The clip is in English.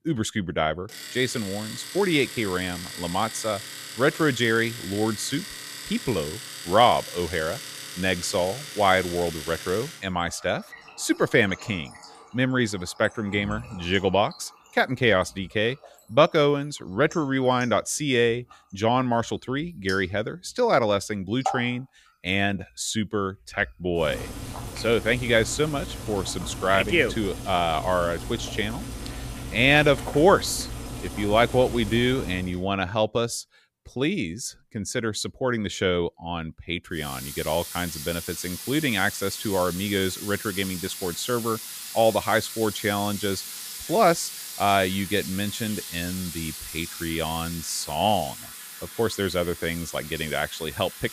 Uber Scuba Diver, Jason Warns 48K Ram, La Retro Jerry, Lord Soup, Piplo, Rob O'Hara, Negsol Wide World of Retro, M.I. Steph, Super fama King, Memories of a Spectrum Gamer, Jigglebox, Captain Chaos DK, Buck Owens, RetroRewind.ca, John Marshall3, Gary Heather, Still Adolescent, Blue Train, and Super Tech Boy. So, thank you guys so much for subscribing to uh, our Twitch channel. And of course, if you like what we do and you want to help us, please consider supporting the show on Patreon. You get all kinds of benefits, including access to our Amigos Retro Gaming Discord server, all the high score challenges plus uh, you get mentioned in the patreon song of course there's other things like getting to actually help